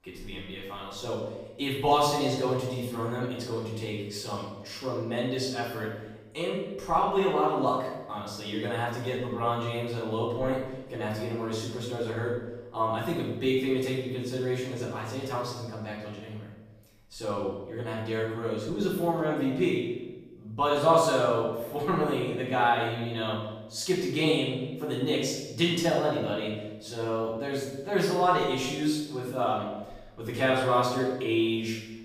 get to the NBA finals. So, if Boston is going to dethrone them, it's going to take some tremendous effort and probably a lot of luck, honestly. You're going to have to get LeBron James at a low point, you're going to have to get him where his superstars are hurt. Um, I think a big thing to take into consideration is that Isaiah Thomas doesn't come back till January, so you're going to have Derrick Rose, who is a former MVP, but is also formerly the guy who you know skipped a game for the Knicks, didn't tell anybody. So there's there's a lot of issues with um, with the Cavs roster, age,